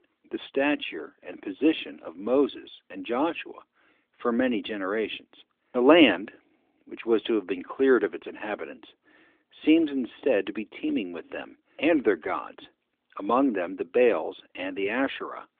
the stature and position of moses and joshua for many generations the land which was to have been cleared of its inhabitants seems instead to be teeming with them and their gods among them the baals and the asherah